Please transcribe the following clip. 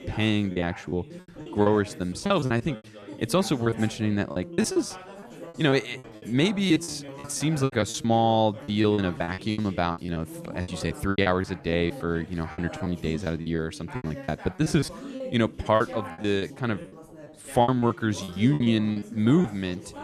paying the actual growers themselves? And I think it's also worth mentioning that like this is, you know, it, maybe it's it seems like a small deal in a vacuum about you know as you say three hours a day for you know 120 days out of the year or something like that, but this is you know, part of the kind of farm workers union movement